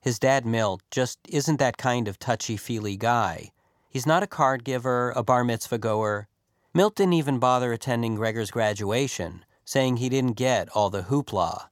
his dad Milt just isn't that kind of touchy feely guy. He's not a card giver, a bar mitzvah goer. Milt didn't even bother attending Gregor's graduation, saying he didn't get all the hoopla.